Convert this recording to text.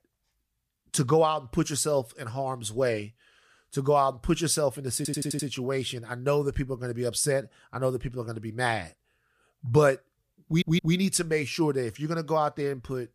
to go out and put yourself in harm's way, to go out and put yourself in the situation, I know that people are going to be upset. I know that people are going to be mad. But we need to make sure that if you're going to go out there and put